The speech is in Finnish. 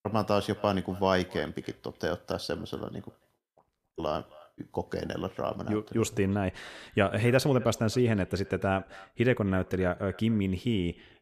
taas jopa niinku vaikeampikin toteuttaa semmoisella niinku, kokeineella Ju, justiin näin. Ja hei, tässä muuten päästään siihen, että sitten tämä Hidekon näyttelijä Kim Min Hee,